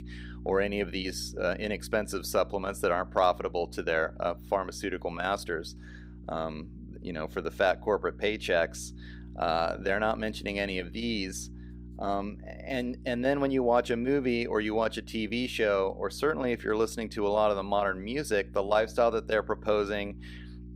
or any of these uh, inexpensive supplements that aren't profitable to their uh, pharmaceutical masters. Um, You know, for the fat corporate paychecks, uh, they're not mentioning any of these. Um, and and then when you watch a movie or you watch a TV show or certainly if you're listening to a lot of the modern music, the lifestyle that they're proposing,